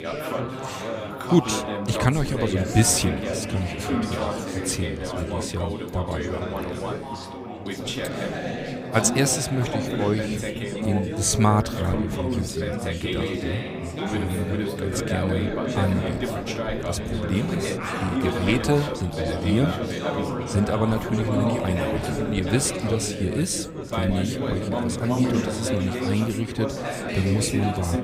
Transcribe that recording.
Gut, ich kann euch aber so ein bisschen was, kann ich euch natürlich erzählen, was wir dies Jahr dabei haben werden. Als erstes möchte ich euch den The Smart Radio vom Blinzeln das Angedachte Ganz gerne anbieten. Das Problem ist, die Geräte sind alle hier, sind aber natürlich noch nicht eingerichtet. Und ihr wisst, wie das hier ist. Wenn ich euch etwas anbiete und das ist noch nicht eingerichtet, dann muss man